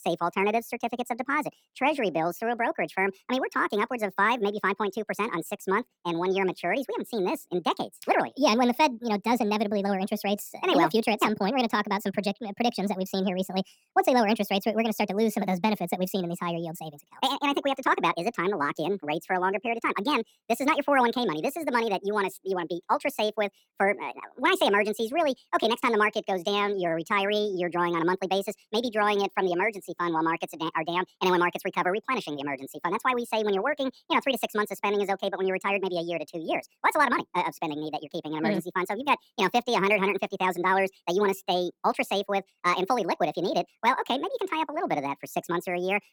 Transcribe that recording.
safe alternatives: certificates of deposit, treasury bills through a brokerage firm. I mean, we're talking upwards of five, maybe five point two percent on six-month and one-year maturities. We haven't seen this in decades, literally. Yeah, and when the Fed, you know, does inevitably lower interest rates and in will. the future at yeah. some point, we're going to talk about some predict- predictions that we've seen here recently. Once they lower interest rates, we're going to start to lose some of those benefits that we've seen in these higher yield savings accounts. And, and I think we have to talk about: is it time to lock in rates for a longer period of time? Again, this is not your four hundred and one k money. This is the money that you want to you want to be ultra safe with for uh, when i say emergencies really okay next time the market goes down you're a retiree you're drawing on a monthly basis maybe drawing it from the emergency fund while markets are down, are down and then when markets recover replenishing the emergency fund that's why we say when you're working you know three to six months of spending is okay but when you're retired maybe a year to two years well that's a lot of money uh, of spending need that you're keeping in emergency mm-hmm. fund. so if you've got you know 50 100 150000 dollars that you want to stay ultra safe with uh, and fully liquid if you need it well okay maybe you can tie up a little bit of that for six months or a year